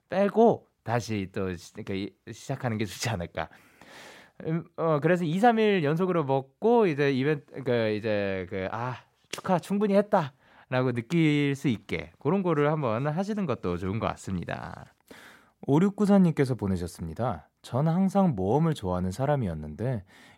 빼고, 다시 또 시작하는 게 좋지 않을까. 그래서 2, 3일 연속으로 먹고, 이제 이벤트, 그 이제 그, 아, 축하 충분히 했다! 라고 느낄 수 있게, 그런 거를 한번 하시는 것도 좋은 것 같습니다. 오륙구사님께서 보내셨습니다. 전 항상 모험을 좋아하는 사람이었는데,